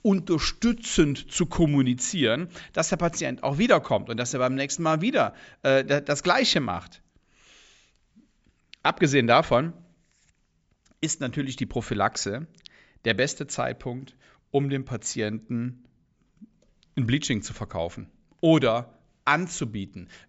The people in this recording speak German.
unterstützend zu kommunizieren, dass der Patient auch wiederkommt und dass er beim nächsten Mal wieder äh, das gleiche macht. Abgesehen davon ist natürlich die Prophylaxe der beste Zeitpunkt, um dem Patienten ein Bleaching zu verkaufen oder anzubieten,